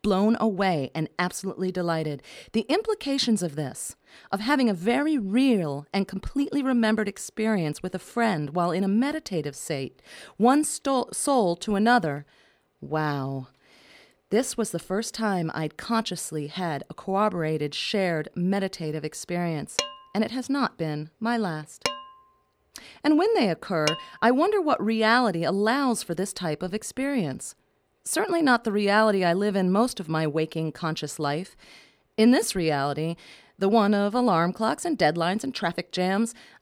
blown away and absolutely delighted. the implications of this of having a very real and completely remembered experience with a friend while in a meditative state one stole, soul to another wow. This was the first time I'd consciously had a corroborated, shared, meditative experience, and it has not been my last. And when they occur, I wonder what reality allows for this type of experience. Certainly not the reality I live in most of my waking conscious life. In this reality, the one of alarm clocks and deadlines and traffic jams,